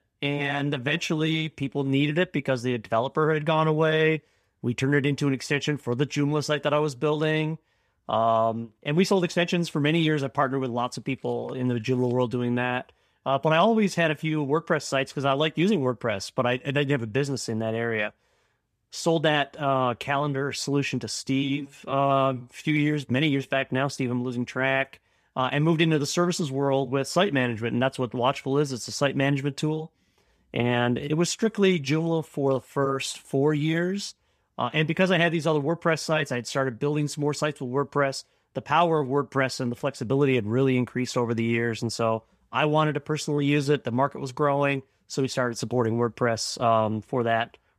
and eventually people needed it because the developer had gone away. We turned it into an extension for the Joomla site that I was building, um, and we sold extensions for many years. I partnered with lots of people in the Joomla world doing that, uh, but I always had a few WordPress sites because I liked using WordPress, but I, I didn't have a business in that area sold that uh, calendar solution to steve a uh, few years many years back now steve i'm losing track uh, and moved into the services world with site management and that's what watchful is it's a site management tool and it was strictly joomla for the first four years uh, and because i had these other wordpress sites i had started building some more sites with wordpress the power of wordpress and the flexibility had really increased over the years and so i wanted to personally use it the market was growing so we started supporting wordpress um, for that